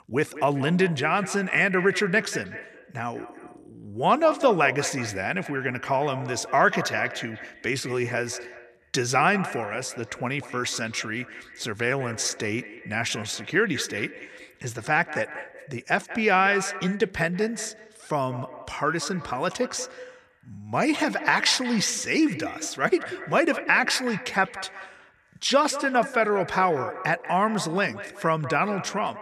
with a Lyndon Johnson and a Richard Nixon. Now, one of the legacies, then, if we we're going to call him this architect who basically has designed for us the 21st century surveillance state, national security state, is the fact that the FBI's independence from partisan politics. Might have actually saved us, right? Might have actually kept just enough federal power at arm's length from Donald Trump